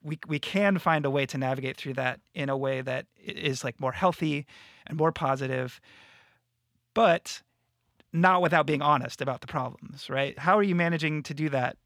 we, we can find a way to navigate through that in a way that is like more healthy and more positive but not without being honest about the problems right how are you managing to do that